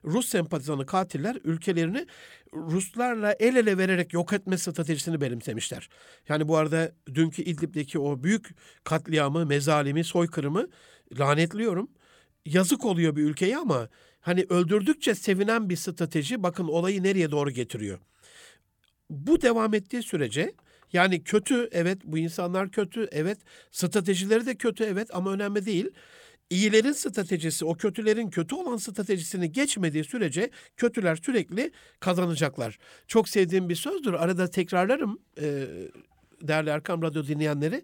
Rus sempatizanı katiller ülkelerini Ruslarla el ele vererek yok etme stratejisini benimsemişler. Yani bu arada dünkü İdlib'deki o büyük katliamı, mezalimi, soykırımı lanetliyorum. Yazık oluyor bir ülkeye ama hani öldürdükçe sevinen bir strateji bakın olayı nereye doğru getiriyor. Bu devam ettiği sürece yani kötü evet bu insanlar kötü evet stratejileri de kötü evet ama önemli değil. İyilerin stratejisi o kötülerin kötü olan stratejisini geçmediği sürece kötüler sürekli kazanacaklar. Çok sevdiğim bir sözdür arada tekrarlarım e, değerli Erkam Radyo dinleyenleri.